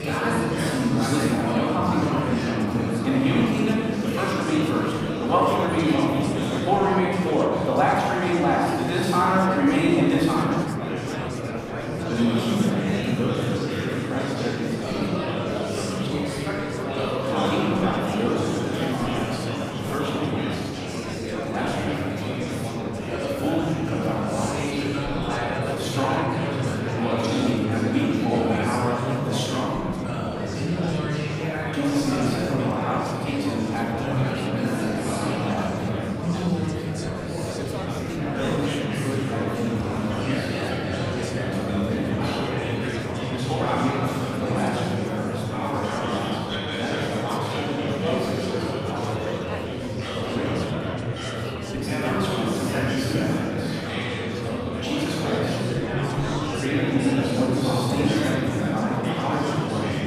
God was saying is listen, I know how things work in the human kingdom. In the human kingdom, the first remain first. The wealthy remain wealthy. The poor remain poor. The last remain last. The dishonor remain in dishonor. But in the kingdom, for those who put their faith in Christ, there is a reversal. In the kingdom of God, for those who put their faith in Christ, the first will be last, the last will be first. The foolish will confound the wise. The strong will, or excuse me, the weak will overpower the strong, right? Jesus even said that the prostitutes and the tax collectors will enter into the kingdom of God before the religious leaders, right? Those who put their faith in Christ as opposed to anything else. This whole idea of the, the last will be first and the first will be last, that is the gospel in like two phrases. For real. It's the gospel in two phrases. Think about this. Jesus Christ, the creator of the universe, the one who sustains everything by the power of his word,